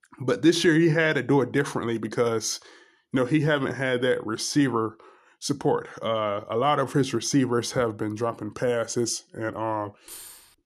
but this year he had to do it differently because you know he haven't had that receiver support uh, a lot of his receivers have been dropping passes and um,